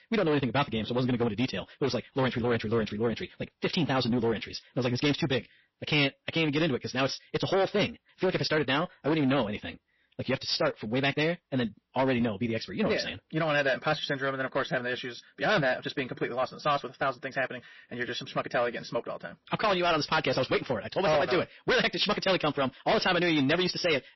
we don't know anything about the game, so I wasn't going to go into detail. But it was like lore entry, lore entry, lore entry, lore entry, like fifteen thousand new lore entries. And I was like, this game's too big. I can't, I can't even get into it because now it's, it's a whole thing. I feel like if I started now, I wouldn't even know anything. Like you have to start from way back there and then already know, be the expert. You know what yeah. I'm saying? you don't want to have that imposter syndrome and then of course having the issues beyond that of just being completely lost in the sauce with a thousand things happening and you're just some schmuckatelli getting smoked all the time. I'm calling you out on this podcast. I was waiting for it. I told myself oh, I'd no. do it. Where the heck did schmuckatelli come from? All the time I knew you, you never used to say it